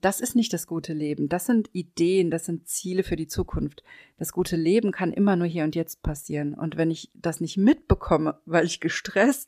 das ist nicht das gute Leben. Das sind Ideen, das sind Ziele für die Zukunft. Das gute Leben kann immer nur hier und jetzt passieren. Und wenn ich das nicht mitbekomme, weil ich